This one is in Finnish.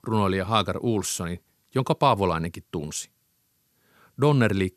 runoilija Hagar Ulssonin, jonka paavolainenkin tunsi. Donner